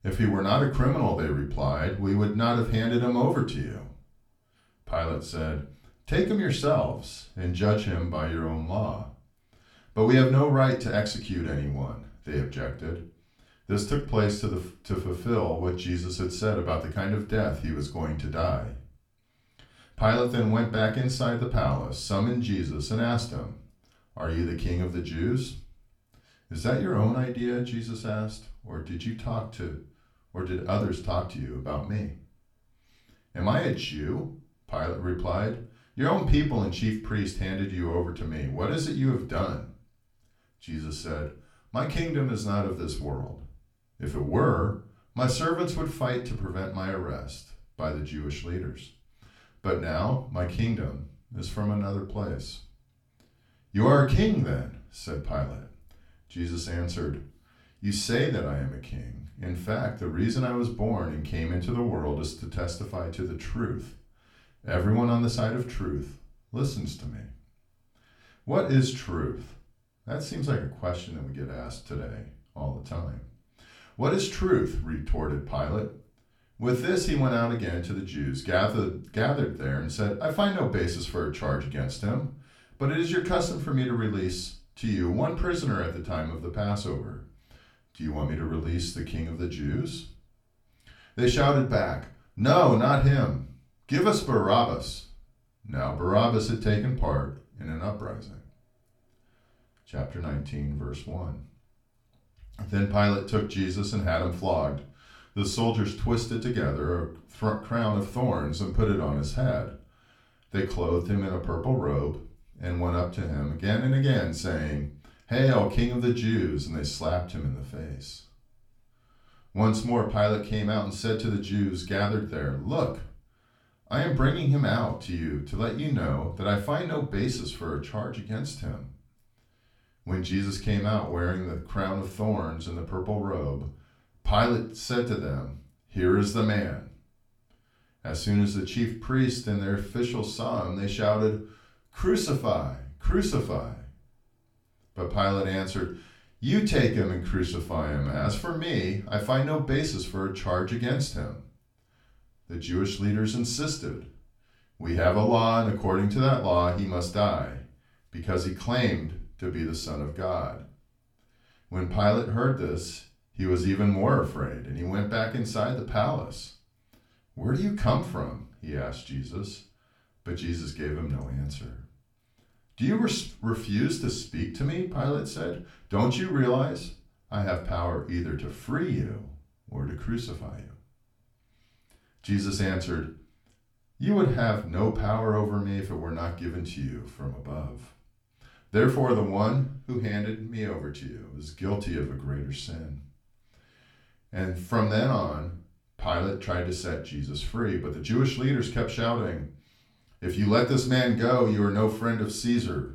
If he were not a criminal, they replied, we would not have handed him over to you." Pilate said take him yourselves and judge him by your own law but we have no right to execute anyone they objected. this took place to, the, to fulfill what jesus had said about the kind of death he was going to die pilate then went back inside the palace summoned jesus and asked him are you the king of the jews is that your own idea jesus asked or did you talk to or did others talk to you about me am i a jew pilate replied. Your own people and chief priests handed you over to me. What is it you have done? Jesus said, My kingdom is not of this world. If it were, my servants would fight to prevent my arrest by the Jewish leaders. But now my kingdom is from another place. You are a king, then, said Pilate. Jesus answered, You say that I am a king. In fact, the reason I was born and came into the world is to testify to the truth. Everyone on the side of truth listens to me. What is truth? That seems like a question that we get asked today all the time. What is truth? retorted Pilate. With this he went out again to the Jews, gathered gathered there, and said, I find no basis for a charge against him, but it is your custom for me to release to you one prisoner at the time of the Passover. Do you want me to release the king of the Jews? They shouted back, No, not him. Give us Barabbas. Now, Barabbas had taken part in an uprising. Chapter 19, verse 1. Then Pilate took Jesus and had him flogged. The soldiers twisted together a th- crown of thorns and put it on his head. They clothed him in a purple robe and went up to him again and again, saying, Hail, King of the Jews! And they slapped him in the face. Once more, Pilate came out and said to the Jews gathered there, Look, I am bringing him out to you to let you know that I find no basis for a charge against him. When Jesus came out wearing the crown of thorns and the purple robe, Pilate said to them, Here is the man. As soon as the chief priests and their officials saw him, they shouted, Crucify! Crucify! But Pilate answered, You take him and crucify him. As for me, I find no basis for a charge against him. The Jewish leaders insisted. We have a law, and according to that law, he must die, because he claimed to be the Son of God. When Pilate heard this, he was even more afraid, and he went back inside the palace. Where do you come from? he asked Jesus. But Jesus gave him no answer. Do you re- refuse to speak to me? Pilate said. Don't you realize I have power either to free you or to crucify you? Jesus answered, You would have no power over me if it were not given to you from above. Therefore, the one who handed me over to you is guilty of a greater sin. And from then on, Pilate tried to set Jesus free, but the Jewish leaders kept shouting, If you let this man go, you are no friend of Caesar.